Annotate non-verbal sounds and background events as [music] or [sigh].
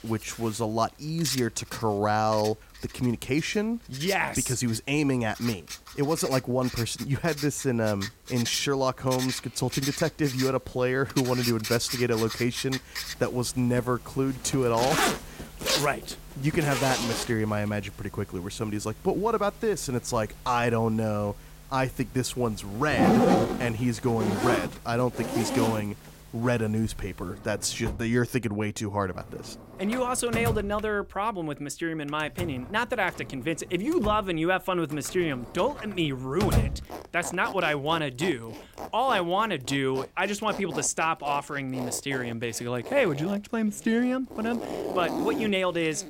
which was a lot easier to corral the communication. Yes. Because he was aiming at me. It wasn't like one person. You had this in um in Sherlock Holmes consulting detective, you had a player who wanted to investigate a location that was never clued to at all. [laughs] right. You can have that in Mysterium, I imagine pretty quickly where somebody's like, "But what about this?" and it's like, "I don't know. I think this one's red and he's going red. I don't think he's going Read a newspaper. That's just, that you're thinking way too hard about this. And you also nailed another problem with Mysterium, in my opinion. Not that I have to convince it. If you love and you have fun with Mysterium, don't let me ruin it. That's not what I want to do. All I want to do, I just want people to stop offering me Mysterium, basically. Like, hey, would you like to play Mysterium? Whatever. But what you nailed is